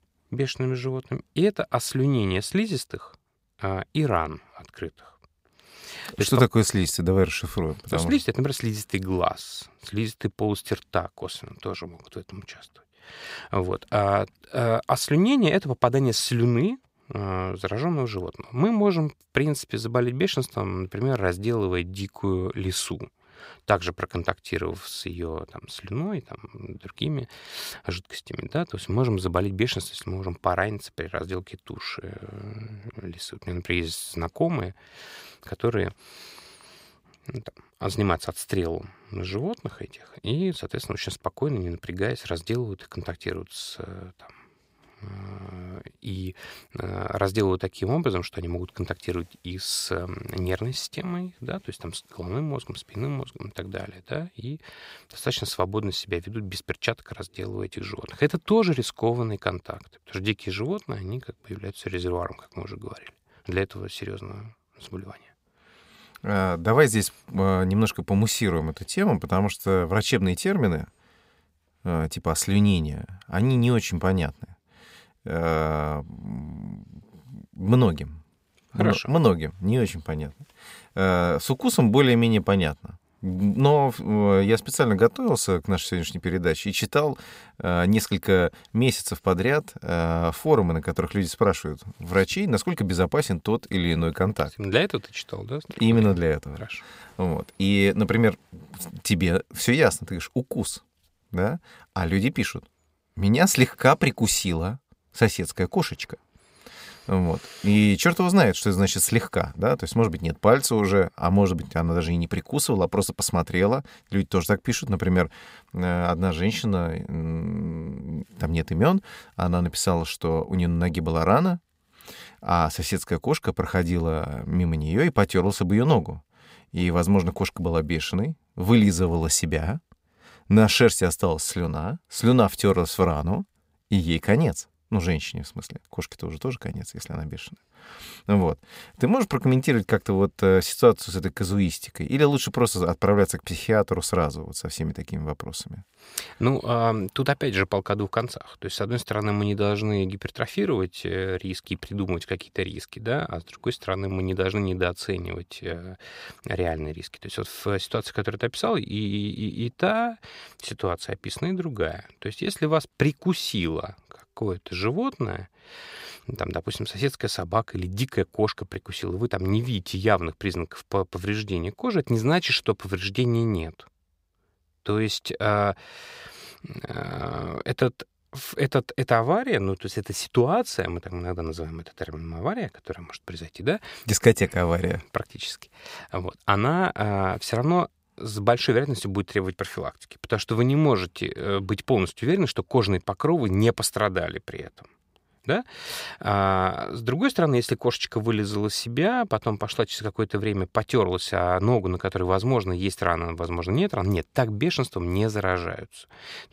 бешеными животными, и это ослюнение слизистых. Иран открытых. Что То есть, такое оп- слизь? Давай расшифруем. Потому... Слизь это, например, слизистый глаз, слизистый полости рта, косвенно тоже могут в этом участвовать. Вот. А, а, а слюнение это попадание слюны, а, зараженного животного. Мы можем, в принципе, заболеть бешенством, например, разделывая дикую лесу также проконтактировав с ее там, слюной, там, другими жидкостями, да, то есть мы можем заболеть бешенством, если мы можем пораниться при разделке туши. Или, например, есть знакомые, которые ну, там, занимаются отстрелом животных этих и, соответственно, очень спокойно, не напрягаясь, разделывают и контактируют с там, и разделывают таким образом, что они могут контактировать и с нервной системой, да, то есть там с головным мозгом, спинным мозгом и так далее, да, и достаточно свободно себя ведут без перчаток разделывая этих животных. Это тоже рискованные контакты, потому что дикие животные, они как бы являются резервуаром, как мы уже говорили, для этого серьезного заболевания. Давай здесь немножко помуссируем эту тему, потому что врачебные термины, типа ослюнения, они не очень понятны многим. Хорошо. Многим. Не очень понятно. С укусом более-менее понятно. Но я специально готовился к нашей сегодняшней передаче и читал несколько месяцев подряд форумы, на которых люди спрашивают врачей, насколько безопасен тот или иной контакт. для этого ты читал, да? Для Именно для этого. Хорошо. Вот. И, например, тебе все ясно. Ты говоришь, укус. Да? А люди пишут. Меня слегка прикусило соседская кошечка. Вот. И черт его знает, что это значит слегка, да, то есть, может быть, нет пальца уже, а может быть, она даже и не прикусывала, а просто посмотрела. Люди тоже так пишут, например, одна женщина, там нет имен, она написала, что у нее на ноге была рана, а соседская кошка проходила мимо нее и потерлась об ее ногу. И, возможно, кошка была бешеной, вылизывала себя, на шерсти осталась слюна, слюна втерлась в рану, и ей конец. Ну женщине в смысле кошке тоже тоже конец, если она бешеная. Вот. Ты можешь прокомментировать как-то вот э, ситуацию с этой казуистикой, или лучше просто отправляться к психиатру сразу вот со всеми такими вопросами? Ну э, тут опять же полка в концах. То есть с одной стороны мы не должны гипертрофировать риски и придумывать какие-то риски, да, а с другой стороны мы не должны недооценивать э, реальные риски. То есть вот в ситуации, которую ты описал, и, и, и та ситуация описана и другая. То есть если вас прикусило какое-то животное, там, допустим, соседская собака или дикая кошка прикусила, вы там не видите явных признаков повреждения кожи, это не значит, что повреждений нет. То есть э, э, этот, этот, эта авария, ну, то есть эта ситуация, мы так иногда называем это термином авария, которая может произойти, да? Дискотека-авария. Практически. Вот. Она все равно с большой вероятностью будет требовать профилактики, потому что вы не можете быть полностью уверены, что кожные покровы не пострадали при этом. Да? А, с другой стороны, если кошечка вылезала из себя, потом пошла через какое-то время, потерлась а ногу, на которой, возможно, есть рана, возможно, нет ран, нет, так бешенством не заражаются.